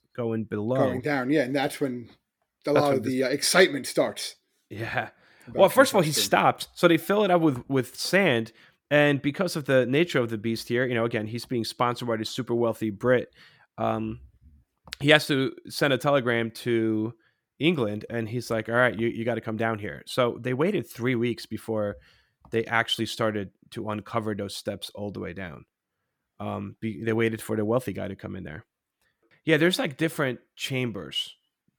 going below." Going down, yeah, and that's when a that's lot when of the uh, excitement starts. Yeah. About well, first of all, he stopped. so they fill it up with with sand, and because of the nature of the beast here, you know, again, he's being sponsored by this super wealthy Brit. Um, he has to send a telegram to england and he's like all right you, you got to come down here so they waited three weeks before they actually started to uncover those steps all the way down um be, they waited for the wealthy guy to come in there yeah there's like different chambers